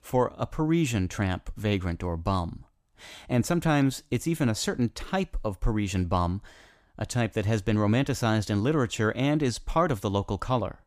for a Parisian tramp, vagrant, or bum. And sometimes it's even a certain type of Parisian bum, a type that has been romanticized in literature and is part of the local color.